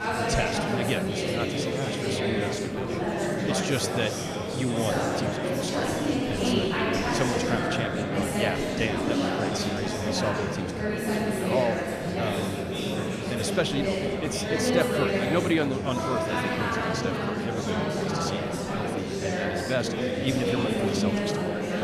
test. And again, this is not to say asterisk or any of that stupidity. It's just that you want teams at full strength, and Mm -hmm. so that when someone's crowned the champion, you go like, yeah, damn, that was a great series, and we saw both teams completely give it their all. Um, And especially, you know, it's it's Steph Curry. Like nobody on on Earth, I think, roots against Steph Curry. Everybody wants to see him healthy and at his best, even if you're rooting for the Celtics to win.